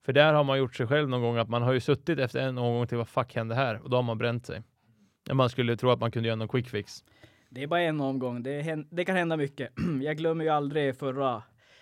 För där har man gjort sig själv någon gång att man har ju suttit efter en omgång till vad fuck hände här? Och då har man bränt sig. Man skulle tro att man kunde göra någon quick fix. Det är bara en omgång, det kan hända mycket. Jag glömmer ju aldrig förra.